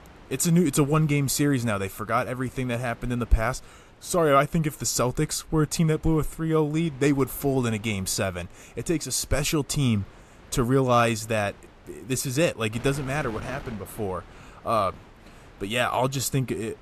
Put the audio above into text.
it's a new it's a one game series now they forgot everything that happened in the past sorry i think if the celtics were a team that blew a 3-0 lead they would fold in a game 7 it takes a special team to realize that this is it like it doesn't matter what happened before um, but yeah i'll just think